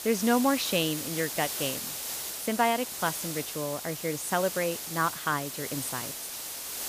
There's no more shame in your gut game symbiotic plus and ritual are here to celebrate not hide your insides